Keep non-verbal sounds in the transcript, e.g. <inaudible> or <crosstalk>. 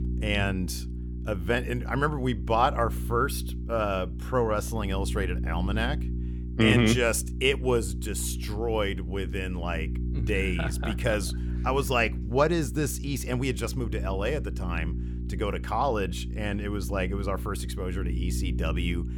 And event and i remember we bought our first uh pro wrestling illustrated almanac mm-hmm. and just it was destroyed within like days <laughs> because i was like what is this east and we had just moved to la at the time to go to college and it was like it was our first exposure to ecw